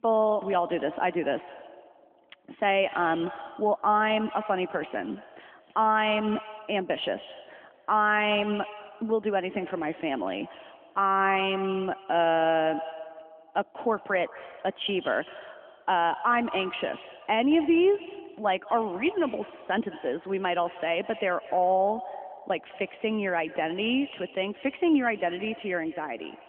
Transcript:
we all do this, i do this, say, um, well, i'm a funny person. i'm ambitious. i'm will do anything for my family. i'm a, a corporate achiever. Uh, i'm anxious. any of these like are reasonable sentences, we might all say, but they're all, like fixing your identity to a thing, fixing your identity to your anxiety,